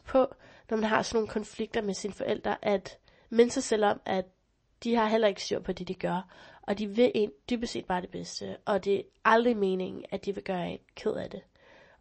på, når man har sådan nogle konflikter med sine forældre, at minde sig selv selvom, at de har heller ikke styr på det, de gør, og de vil en, dybest set bare det bedste, og det er aldrig meningen, at de vil gøre en ked af det.